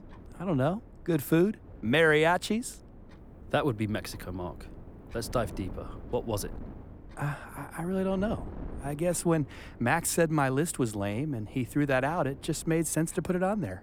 I don't know. Good food? Mariachis? That would be Mexico, Mark. Let's dive deeper. What was it? Uh, I really don't know. I guess when Max said my list was lame and he threw that out, it just made sense to put it on there.